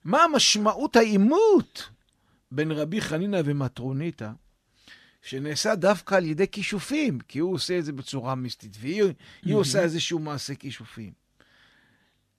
מה המשמעות העימות בין רבי חנינא ומטרוניתא, שנעשה דווקא על ידי כישופים, כי הוא עושה את זה בצורה מיסטית, והיא mm-hmm. עושה איזשהו מעשה כישופים.